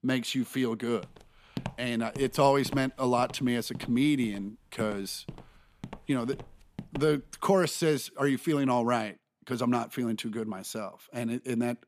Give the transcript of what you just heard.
makes you feel good, and uh, it's always meant a lot to me as a comedian because, you know the the chorus says, "Are you feeling all right?" Because I'm not feeling too good myself, and it, and that